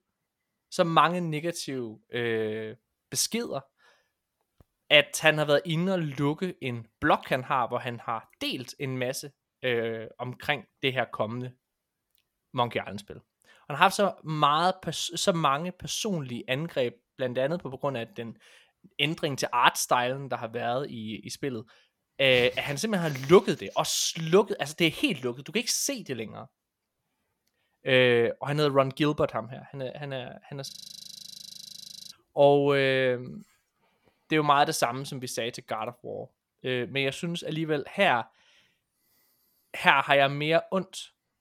Så mange negative øh, Beskeder At han har været inde og lukke En blog han har Hvor han har delt en masse øh, Omkring det her kommende Monkey Island spil Han har haft så, meget pers- så mange personlige angreb blandt andet på grund af den ændring til artstylen, der har været i, i spillet, øh, at han simpelthen har lukket det, og slukket, altså det er helt lukket, du kan ikke se det længere. Øh, og han hedder Ron Gilbert ham her, han er, han er, han er simpelthen, og øh, det er jo meget det samme, som vi sagde til God of War, øh, men jeg synes alligevel her, her har jeg mere ondt